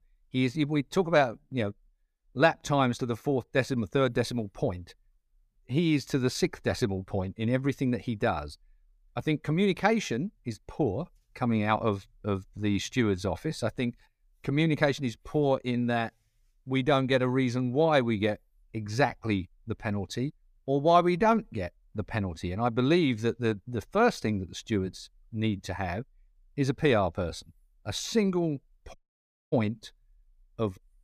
He is, if we talk about, you know, lap times to the fourth decimal, third decimal point, he is to the sixth decimal point in everything that he does. I think communication is poor coming out of, of the steward's office. I think communication is poor in that we don't get a reason why we get exactly the penalty or why we don't get the penalty and I believe that the the first thing that the stewards need to have is a PR person, a single point of